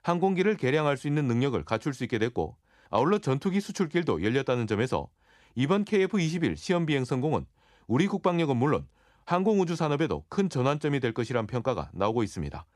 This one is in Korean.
항공기를 개량할 수 있는 능력을 갖출 수 있게 됐고 아울러 전투기 수출길도 열렸다는 점에서 이번 KF-21 시험비행 성공은 우리 국방력은 물론 항공우주산업에도 큰 전환점이 될 것이란 평가가 나오고 있습니다.